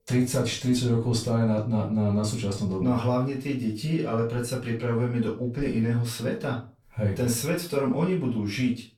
30-40 rokov staré na, súčasnom na, na, na dobu. No a hlavne tie deti, ale predsa pripravujeme do úplne iného sveta. Hej. Ten svet, v ktorom oni budú žiť,